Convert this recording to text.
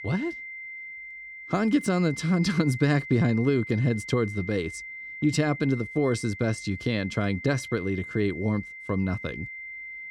What? Han gets on the Tauntaun's back behind Luke and heads towards the base. You tap into the force as best you can, trying desperately to create warmth from nothing.